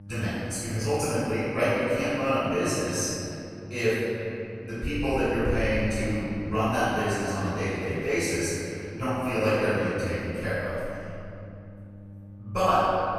demands because ultimately right you can't run a business if the people that you're paying to run that business on a day-to-day basis don't feel like they're being taken care of but